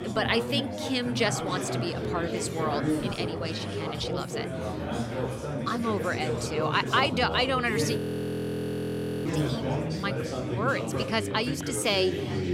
But I think Kim just wants to be a part of his world in any way she can. And she loves it. I'm over Ed too. I, I, do, I don't understand. have to eat my words because I used to say